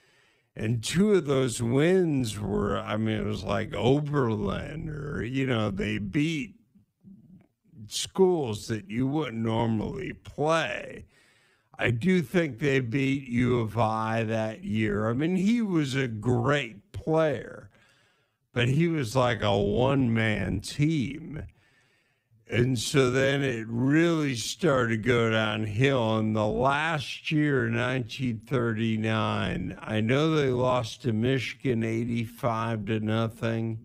And two of those wins were, I mean, it was like Oberlin or, you know, they beat schools that you wouldn't normally play. I do think they beat U of I that year. I mean, he was a great player, but he was like a one man team. And so then it really started to go downhill. And the last year, 1939, I know they lost to Michigan 85 to nothing.